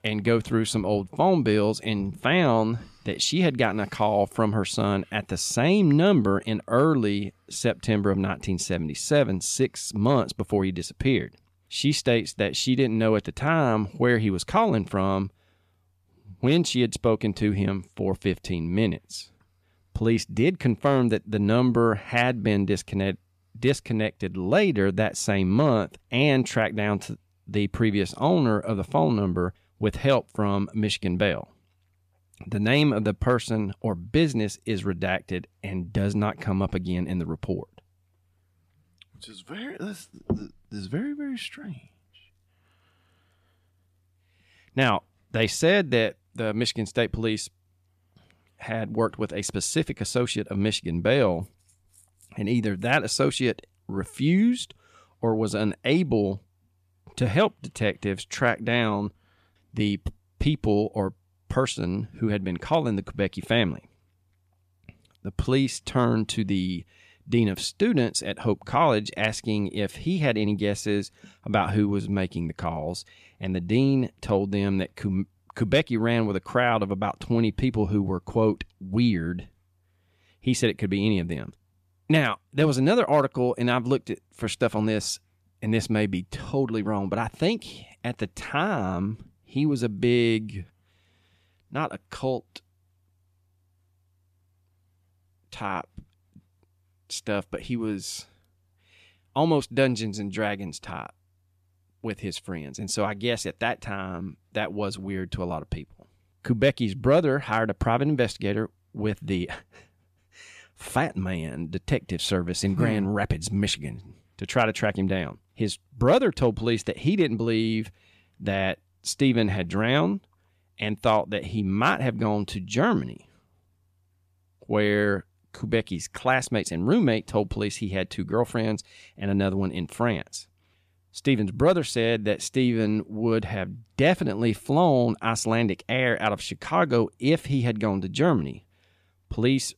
and go through some old phone bills and found that she had gotten a call from her son at the same number in early September of 1977, six months before he disappeared. She states that she didn't know at the time where he was calling from when she had spoken to him for 15 minutes. Police did confirm that the number had been disconnect- disconnected later that same month and tracked down to the previous owner of the phone number with help from Michigan Bell the name of the person or business is redacted and does not come up again in the report which is very this is very very strange now they said that the Michigan state police had worked with a specific associate of Michigan Bell and either that associate refused or was unable to help detectives track down the p- people or person who had been calling the Quebecy family, the police turned to the dean of students at Hope College, asking if he had any guesses about who was making the calls. And the dean told them that Quebecy ran with a crowd of about twenty people who were "quote weird." He said it could be any of them. Now there was another article, and I've looked at for stuff on this. And this may be totally wrong, but I think at the time he was a big, not a cult type stuff, but he was almost Dungeons and Dragons type with his friends. And so I guess at that time that was weird to a lot of people. Kubecki's brother hired a private investigator with the Fat Man Detective Service in hmm. Grand Rapids, Michigan to try to track him down. His brother told police that he didn't believe that Stephen had drowned, and thought that he might have gone to Germany, where Kubeki's classmates and roommate told police he had two girlfriends and another one in France. Stephen's brother said that Stephen would have definitely flown Icelandic Air out of Chicago if he had gone to Germany. Police